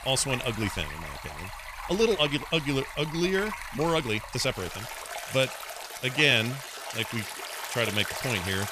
also an ugly thing in my opinion a little ugly, uglier, uglier more ugly to separate them but again like we try to make the point here